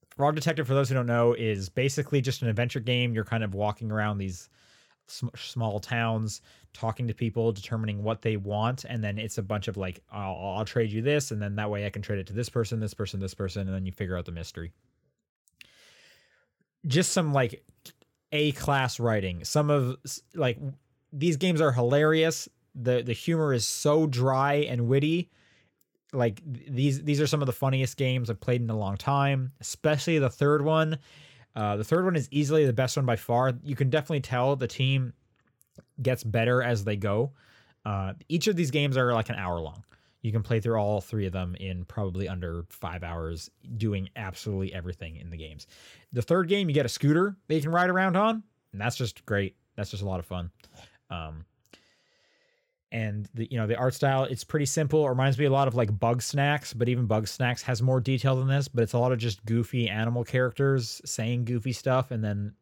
Frog Detective for those who don't know is basically just an adventure game. You're kind of walking around these Small towns, talking to people, determining what they want, and then it's a bunch of like, I'll, I'll trade you this, and then that way I can trade it to this person, this person, this person, and then you figure out the mystery. Just some like A class writing. Some of like these games are hilarious. the The humor is so dry and witty. Like these these are some of the funniest games I've played in a long time. Especially the third one. Uh, the third one is easily the best one by far. You can definitely tell the team gets better as they go. Uh each of these games are like an hour long. You can play through all three of them in probably under 5 hours doing absolutely everything in the games. The third game you get a scooter that you can ride around on and that's just great. That's just a lot of fun. Um and the you know the art style it's pretty simple it reminds me a lot of like bug snacks but even bug snacks has more detail than this but it's a lot of just goofy animal characters saying goofy stuff and then